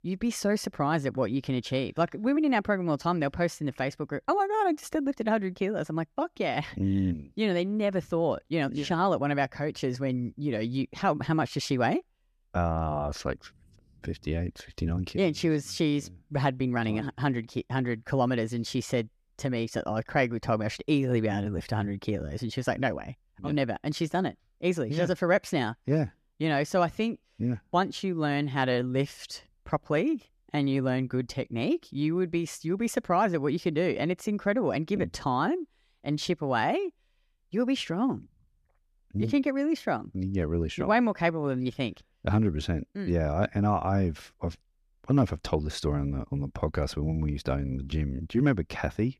You'd be so surprised at what you can achieve. Like women in our program all the time, they'll post in the Facebook group, Oh my God, I just did lift hundred kilos. I'm like, Fuck yeah. Mm. You know, they never thought, you know, yes. Charlotte, one of our coaches, when you know, you how how much does she weigh? Uh, it's like 58, 59 kilos. Yeah, and she was she's yeah. had been running hundred kilometers and she said to me, So like, oh, Craig would told me I should easily be able to lift hundred kilos. And she was like, No way. Yep. I'll never and she's done it easily. She yeah. does it for reps now. Yeah. You know, so I think yeah. once you learn how to lift. Properly, and you learn good technique. You would be, you'll be surprised at what you can do, and it's incredible. And give mm. it time and chip away, you'll be strong. Mm. You can get really strong. And you can get really strong. You're way more capable than you think. hundred percent. Mm. Yeah, I, and I, I've, I've, I don't know if I've told this story on the on the podcast, but when we used to go in the gym, do you remember Kathy?